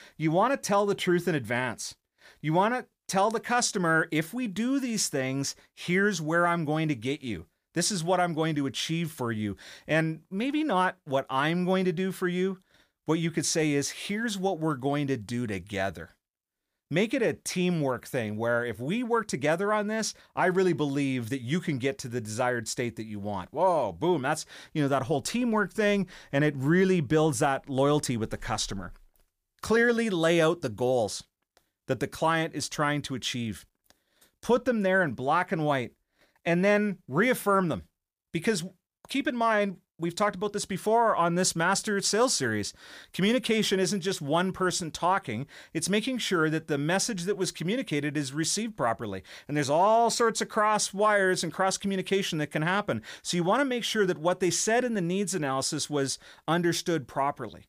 You want to tell the truth in advance. You want to tell the customer, if we do these things, here's where I'm going to get you. This is what I'm going to achieve for you. And maybe not what I'm going to do for you. What you could say is, here's what we're going to do together make it a teamwork thing where if we work together on this i really believe that you can get to the desired state that you want whoa boom that's you know that whole teamwork thing and it really builds that loyalty with the customer clearly lay out the goals that the client is trying to achieve put them there in black and white and then reaffirm them because keep in mind We've talked about this before on this master sales series. Communication isn't just one person talking, it's making sure that the message that was communicated is received properly. And there's all sorts of cross wires and cross communication that can happen. So you want to make sure that what they said in the needs analysis was understood properly.